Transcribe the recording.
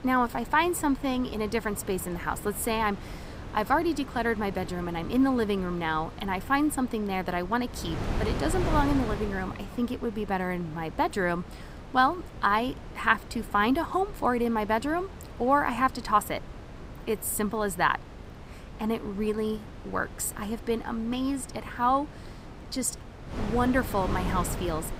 Now, if I find something in a different space in the house, let's say I'm. I've already decluttered my bedroom and I'm in the living room now. And I find something there that I want to keep, but it doesn't belong in the living room. I think it would be better in my bedroom. Well, I have to find a home for it in my bedroom or I have to toss it. It's simple as that. And it really works. I have been amazed at how just. Wonderful, my house feels